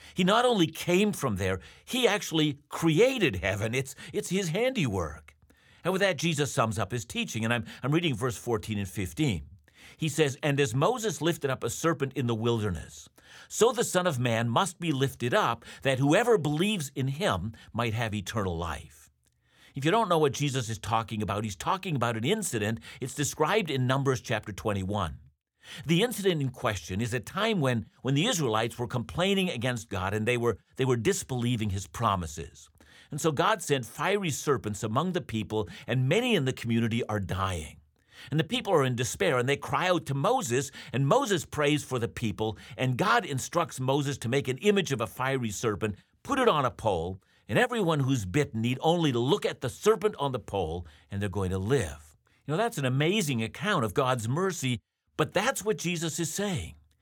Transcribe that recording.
He not only came from there, he actually created heaven. It's it's his handiwork. And with that Jesus sums up his teaching and I'm, I'm reading verse 14 and 15. He says, And as Moses lifted up a serpent in the wilderness, so the Son of Man must be lifted up that whoever believes in him might have eternal life. If you don't know what Jesus is talking about, he's talking about an incident. It's described in Numbers chapter 21. The incident in question is a time when, when the Israelites were complaining against God and they were, they were disbelieving his promises. And so God sent fiery serpents among the people, and many in the community are dying. And the people are in despair, and they cry out to Moses, and Moses prays for the people, and God instructs Moses to make an image of a fiery serpent, put it on a pole, and everyone who's bitten need only to look at the serpent on the pole, and they're going to live. You know, that's an amazing account of God's mercy, but that's what Jesus is saying.